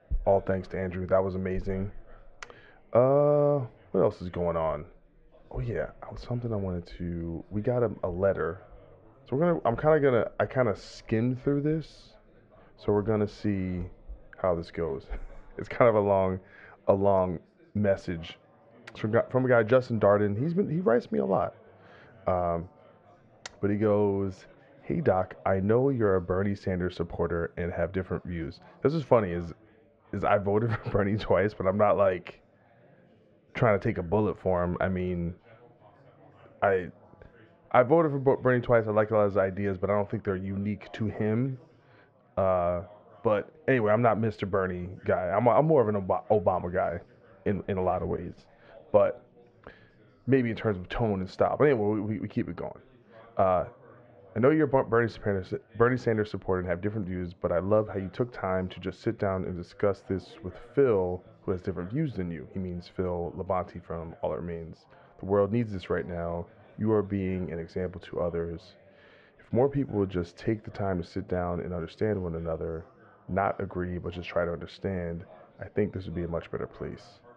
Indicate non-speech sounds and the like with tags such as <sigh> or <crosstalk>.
all thanks to andrew that was amazing uh, what else is going on? Oh yeah, I was something I wanted to. We got a, a letter, so we're gonna. I'm kind of gonna. I kind of skimmed through this, so we're gonna see how this goes. <laughs> it's kind of a long, a long message it's from from a guy Justin Darden. He's been he writes me a lot, um, but he goes, "Hey Doc, I know you're a Bernie Sanders supporter and have different views. This is funny, is is I voted for Bernie twice, but I'm not like." trying to take a bullet for him i mean i i voted for bernie twice i like a lot of his ideas but i don't think they're unique to him uh but anyway i'm not mr bernie guy I'm, a, I'm more of an obama guy in in a lot of ways but maybe in terms of tone and style but anyway we, we keep it going uh I know you're Bernie Sanders supporter and have different views, but I love how you took time to just sit down and discuss this with Phil, who has different views than you. He means Phil Labonte from All It Remains. The world needs this right now. You are being an example to others. If more people would just take the time to sit down and understand one another, not agree, but just try to understand, I think this would be a much better place.